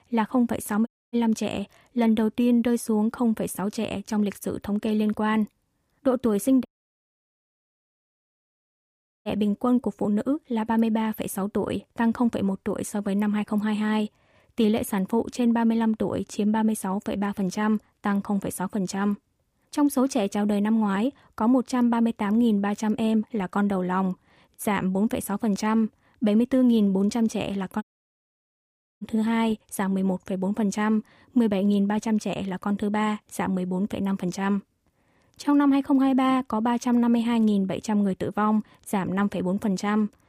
là 0,65 trẻ, lần đầu tiên rơi xuống 0,6 trẻ trong lịch sử thống kê liên quan. Độ tuổi sinh đẻ bình quân của phụ nữ là 33,6 tuổi, tăng 0,1 tuổi so với năm 2022. Tỷ lệ sản phụ trên 35 tuổi chiếm 36,3%, tăng 0,6%. Trong số trẻ trao đời năm ngoái, có 138.300 em là con đầu lòng, giảm 4,6%. 74.400 trẻ là con thứ hai, giảm 11,4%. 17.300 trẻ là con thứ ba, giảm 14,5%. Trong năm 2023, có 352.700 người tử vong, giảm 5,4%.